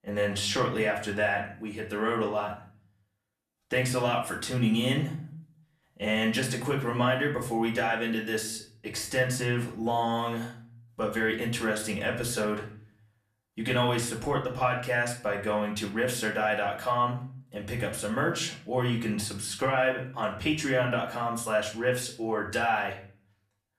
And then shortly after that, we hit the road a lot. Thanks a lot for tuning in. And just a quick reminder before we dive into this extensive, long, but very interesting episode. You can always support the podcast by going to riffsordie.com and pick up some merch. Or you can subscribe on patreon.com slash riffsordie.